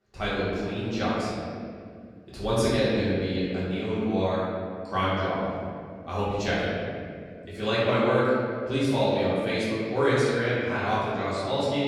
titled Clean Jackson. It's once again going to be a neo noir crime drama. I hope you check it out. If you like my work, please follow me on Facebook or Instagram at Author Josh sabalsky,